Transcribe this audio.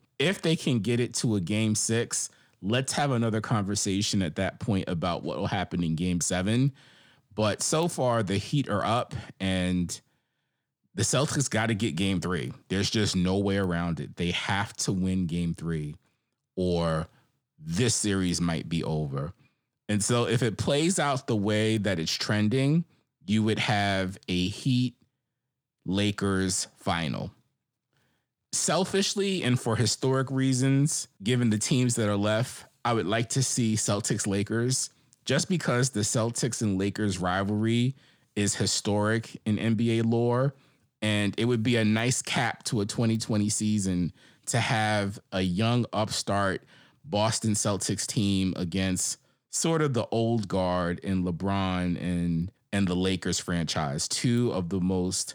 if they can get it to a game six. Let's have another conversation at that point about what will happen in game seven. But so far, the Heat are up, and the Celtics got to get game three. There's just no way around it. They have to win game three, or this series might be over. And so, if it plays out the way that it's trending, you would have a Heat Lakers final. Selfishly and for historic reasons, given the teams that are left, I would like to see Celtics Lakers just because the Celtics and Lakers rivalry is historic in NBA lore. And it would be a nice cap to a 2020 season to have a young upstart Boston Celtics team against sort of the old guard in LeBron and and the Lakers franchise, two of the most